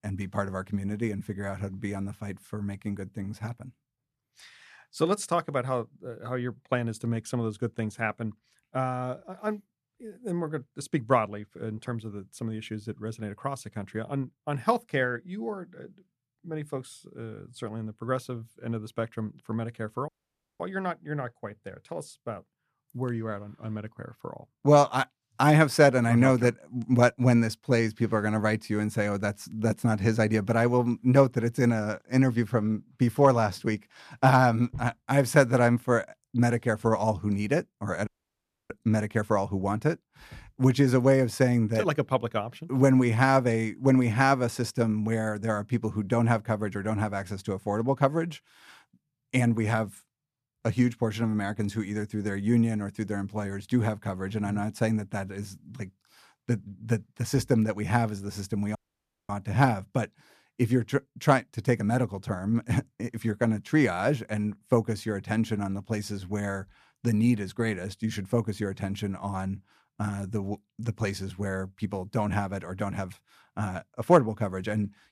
and be part of our community and figure out how to be on the fight for making good things happen." So let's talk about how uh, how your plan is to make some of those good things happen. Uh, I'm- then we're going to speak broadly in terms of the, some of the issues that resonate across the country on on healthcare. You are many folks uh, certainly in the progressive end of the spectrum for Medicare for all. You're not you're not quite there. Tell us about where you are on on Medicare for all. Well, I I have said, and I know healthcare. that what, when this plays, people are going to write to you and say, "Oh, that's that's not his idea." But I will note that it's in a interview from before last week. Um, I, I've said that I'm for. Medicare for all who need it, or Medicare for all who want it, which is a way of saying that, like a public option, when we have a when we have a system where there are people who don't have coverage or don't have access to affordable coverage, and we have a huge portion of Americans who either through their union or through their employers do have coverage. And I'm not saying that that is like the the, the system that we have is the system we ought to have. But if you're tr- trying to take a medical term, if you're going to triage and focus your attention on the places where the need is greatest you should focus your attention on uh, the the places where people don't have it or don't have uh, affordable coverage and